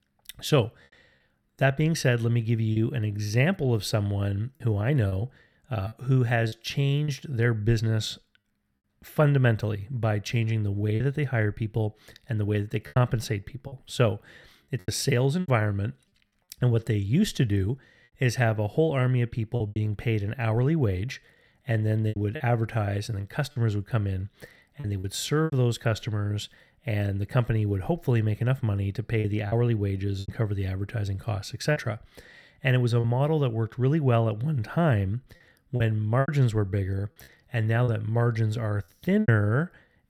So, that being said, let me give you an example of someone who I know uh, who has changed their business fundamentally by changing the way that they hire people and the way that they compensate people. So, it's a sales environment. And what they used to do is have a whole army of people being paid an hourly wage and then they would advertise and then customers would come in and they would serve those customers and the company would hopefully make enough money to pay the hourly wages and cover the advertising costs etc and it was a model that worked really well at one time when margins were bigger and now that margins are thinner